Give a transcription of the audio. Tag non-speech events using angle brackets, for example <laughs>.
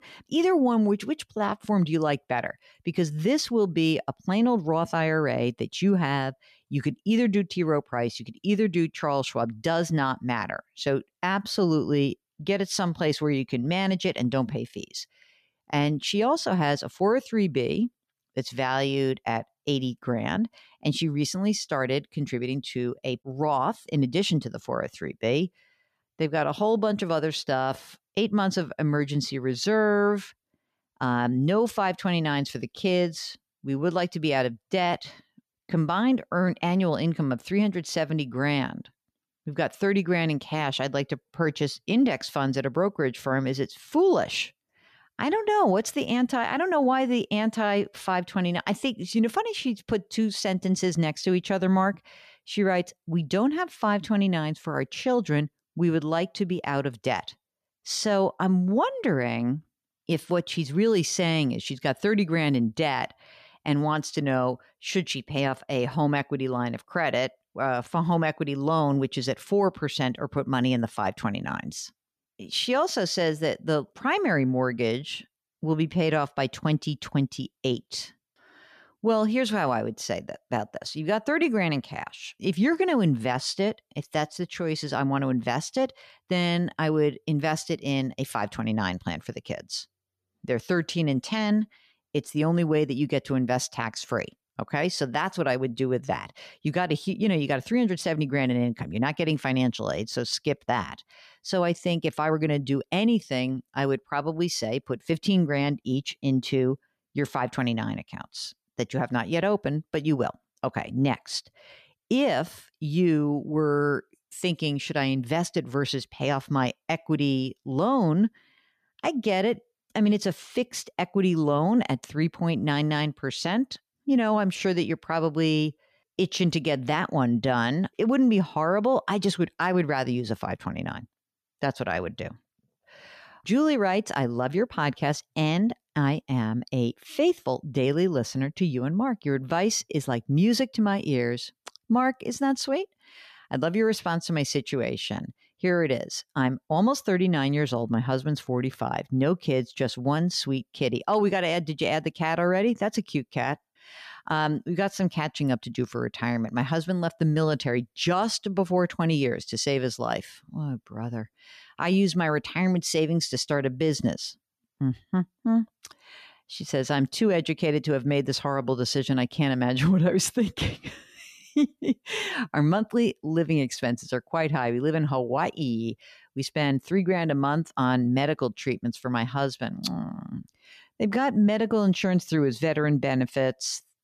Either one, which which platform do you like better? Because this will be a plain old Roth IRA that you have. You could either do T Row Price, you could either do Charles Schwab. Does not matter. So absolutely get it someplace where you can manage it and don't pay fees. And she also has a 403B that's valued at 80 grand and she recently started contributing to a roth in addition to the 403b they've got a whole bunch of other stuff eight months of emergency reserve um, no 529s for the kids we would like to be out of debt combined earned annual income of 370 grand we've got 30 grand in cash i'd like to purchase index funds at a brokerage firm is it foolish I don't know what's the anti I don't know why the anti-529 I think you know funny, she put two sentences next to each other, Mark. She writes, "We don't have 529s for our children. We would like to be out of debt." So I'm wondering if what she's really saying is she's got 30 grand in debt and wants to know, should she pay off a home equity line of credit uh, for home equity loan, which is at four percent or put money in the 529s? she also says that the primary mortgage will be paid off by 2028 well here's how i would say that about this you've got 30 grand in cash if you're going to invest it if that's the choice is i want to invest it then i would invest it in a 529 plan for the kids they're 13 and 10 it's the only way that you get to invest tax-free Okay, so that's what I would do with that. You got a, you know, you got a 370 grand in income. You're not getting financial aid, so skip that. So I think if I were gonna do anything, I would probably say put 15 grand each into your 529 accounts that you have not yet opened, but you will. Okay, next. If you were thinking, should I invest it versus pay off my equity loan? I get it. I mean, it's a fixed equity loan at 3.99%. You know, I'm sure that you're probably itching to get that one done. It wouldn't be horrible. I just would, I would rather use a 529. That's what I would do. Julie writes, I love your podcast and I am a faithful daily listener to you and Mark. Your advice is like music to my ears. Mark, isn't that sweet? I'd love your response to my situation. Here it is. I'm almost 39 years old. My husband's 45. No kids, just one sweet kitty. Oh, we got to add, did you add the cat already? That's a cute cat. Um, we got some catching up to do for retirement. My husband left the military just before twenty years to save his life. Oh, brother! I use my retirement savings to start a business. Mm-hmm. She says I'm too educated to have made this horrible decision. I can't imagine what I was thinking. <laughs> Our monthly living expenses are quite high. We live in Hawaii. We spend three grand a month on medical treatments for my husband. Mm. They've got medical insurance through his veteran benefits.